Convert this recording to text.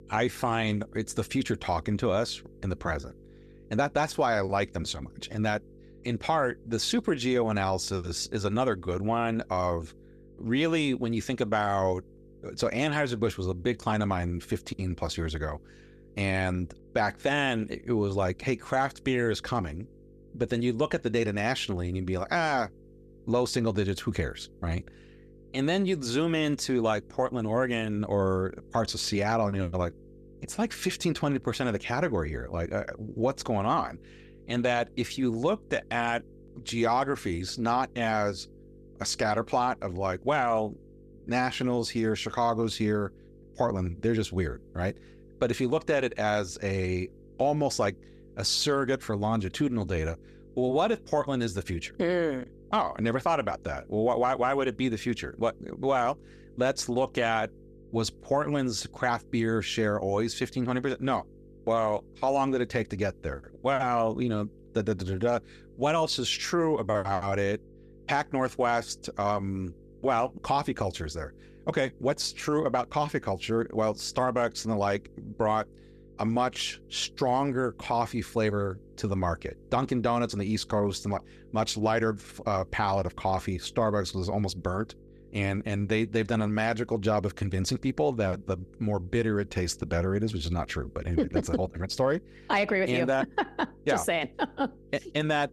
I find it's the future talking to us in the present." And that that's why I like them so much, and that, in part, the super geo analysis is, is another good one. Of really, when you think about, so Anheuser Busch was a big client of mine fifteen plus years ago, and back then it was like, hey, craft beer is coming. But then you look at the data nationally, and you'd be like, ah, low single digits. Who cares, right? And then you'd zoom into like Portland, Oregon, or parts of Seattle, and you're like it's like 15-20% of the category here like uh, what's going on and that if you looked at geographies not as a scatterplot of like well nationals here chicago's here portland they're just weird right but if you looked at it as a almost like a surrogate for longitudinal data well what if portland is the future mm. oh i never thought about that Well, why, why would it be the future what, well let's look at was Portland's craft beer share always fifteen hundred percent? No. Well, how long did it take to get there? Well, you know, da, da, da, da, da. what else is true about it? Pack Northwest. Um, well, coffee culture is there. Okay, what's true about coffee culture? Well, Starbucks and the like brought a much stronger coffee flavor to the market. Dunkin' Donuts on the East Coast and much lighter uh, palette of coffee. Starbucks was almost burnt. And and they they've done a magical job of convincing people that the more bitter it tastes, the better it is, which is not true. But anyway, that's a whole different story. I agree with and you. That, yeah. Just saying. and, and that